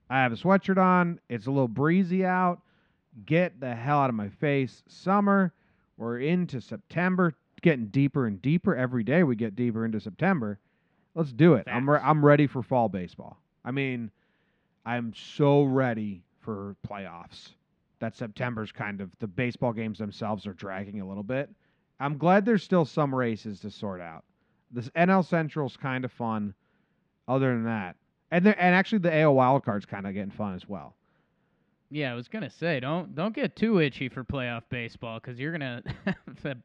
I have a sweatshirt on. It's a little breezy out. Get the hell out of my face. Summer, we're into September, getting deeper and deeper. Every day we get deeper into September. Let's do it. I'm, re- I'm ready for fall baseball. I mean, I'm so ready for playoffs that September's kind of the baseball games themselves are dragging a little bit. I'm glad there's still some races to sort out. This NL Central's kind of fun. Other than that, and there, and actually the AO wild cards kind of getting fun as well. Yeah, I was gonna say don't don't get too itchy for playoff baseball because you're gonna have a